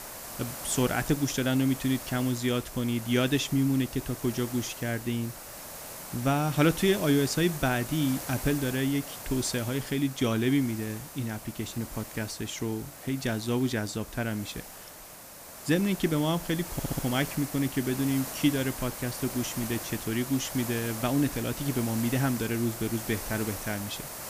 سرعت گوش دادن رو میتونید کم و زیاد کنید یادش میمونه که تا کجا گوش کردین و حالا توی iOS های بعدی اپل داره یک توسعه های خیلی جالبی میده این اپلیکیشن پادکستش رو هی جذاب و جذاب میشه ضمن که به ما هم خیلی کمک میکنه که بدونیم کی داره پادکست رو گوش میده چطوری گوش میده و اون اطلاعاتی که به ما میده هم داره روز به روز بهتر و بهتر میشه